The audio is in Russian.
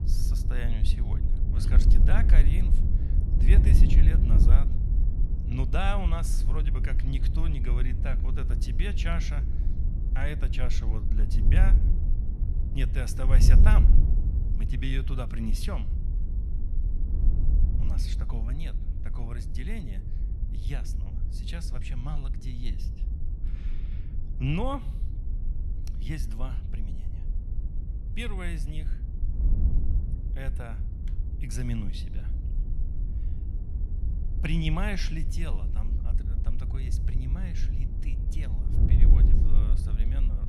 состоянию сегодня? Вы скажете, да, Каринф, две тысячи лет назад – ну да, у нас вроде бы как никто не говорит, так, вот это тебе чаша, а эта чаша вот для тебя. Нет, ты оставайся там, мы тебе ее туда принесем. У нас же такого нет, такого разделения ясного. Сейчас вообще мало где есть. Но есть два применения. Первое из них это экзаменуй себя. Принимаешь ли тело? Там, там такое есть. Принимаешь ли ты тело? В переводе, в